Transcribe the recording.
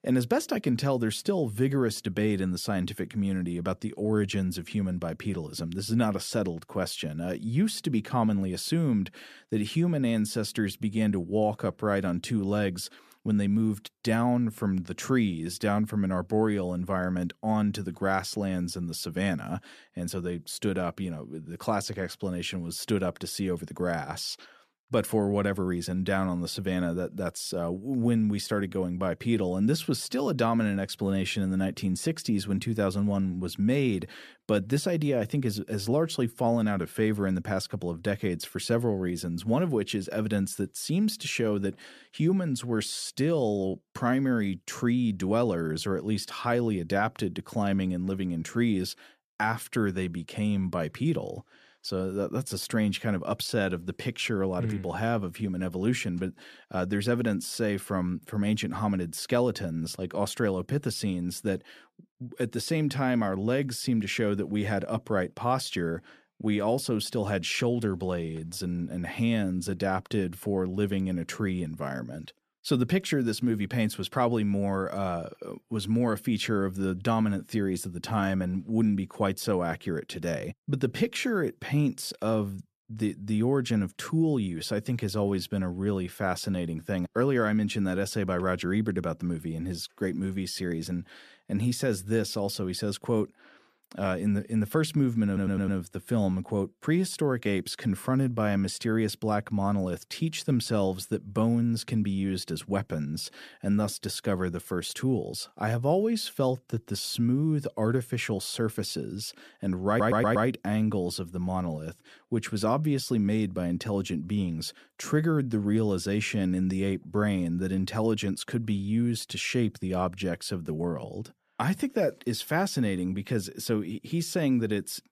And as best I can tell, there's still vigorous debate in the scientific community about the origins of human bipedalism. This is not a settled question. Uh, it used to be commonly assumed that human ancestors began to walk upright on two legs when they moved down from the trees, down from an arboreal environment onto the grasslands and the savanna, and so they stood up, you know, the classic explanation was stood up to see over the grass. But for whatever reason, down on the savannah, that, that's uh, when we started going bipedal. And this was still a dominant explanation in the 1960s when 2001 was made. But this idea, I think, has, has largely fallen out of favor in the past couple of decades for several reasons. One of which is evidence that seems to show that humans were still primary tree dwellers, or at least highly adapted to climbing and living in trees after they became bipedal. So that, that's a strange kind of upset of the picture a lot of mm. people have of human evolution. But uh, there's evidence, say from from ancient hominid skeletons like Australopithecines, that at the same time our legs seem to show that we had upright posture. We also still had shoulder blades and, and hands adapted for living in a tree environment. So the picture this movie paints was probably more uh, was more a feature of the dominant theories of the time and wouldn't be quite so accurate today. But the picture it paints of the the origin of tool use I think has always been a really fascinating thing. Earlier I mentioned that essay by Roger Ebert about the movie in his Great Movie series and and he says this also. He says, quote uh, in the in the first movement of the film quote prehistoric apes confronted by a mysterious black monolith teach themselves that bones can be used as weapons and thus discover the first tools i have always felt that the smooth artificial surfaces and right angles of the monolith which was obviously made by intelligent beings triggered the realization in the ape brain that intelligence could be used to shape the objects of the world i think that is fascinating because so he's saying that it's